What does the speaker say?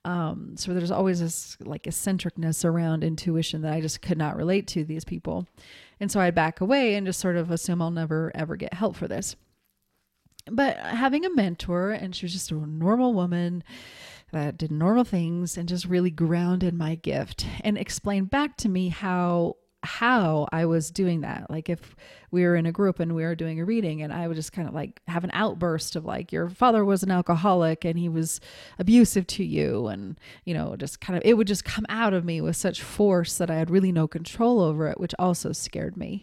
Um, so there's always this like eccentricness around intuition that I just could not relate to these people. And so I back away and just sort of assume I'll never ever get help for this. But having a mentor, and she was just a normal woman that did normal things and just really grounded my gift and explained back to me how how i was doing that like if we were in a group and we were doing a reading and i would just kind of like have an outburst of like your father was an alcoholic and he was abusive to you and you know just kind of it would just come out of me with such force that i had really no control over it which also scared me